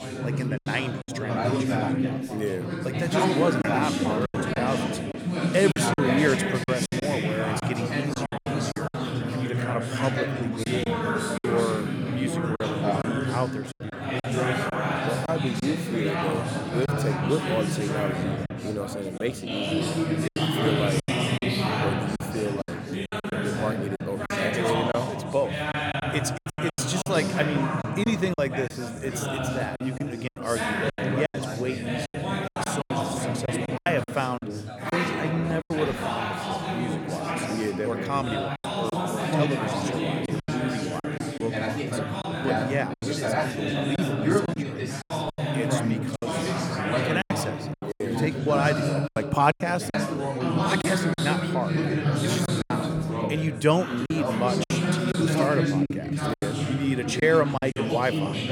like in the 90s trying to get your music out there. Yeah. Like that just wasn't an option in the early 2000s. And every single year it's progressed more where it's getting easier and easier for you to kind of publicly get your music or whatever it might be out there so people can actually hear it. But how do you feel though, with, te- with all the technology, you know what I'm saying? It makes it easier. I feel like, or do you feel like, the market is oversaturated it's, now. It's both. It's it's it's just like I mean anything like this is it's it's that you can again argue both. Yeah, it's way easier and so much is successful. I have found things I never would have found before, music wise, yeah, definitely. or comedy wise, or or television show wise, or movie wise, or book wise. But yeah, it is unbelievably saturated. It's because everyone can access it. Yeah, take what I do, like like podcasting. Podcasting is not hard. It's just not, and you don't need much to even start a podcast. Yeah, you need a chair, a mic, and Wi Fi.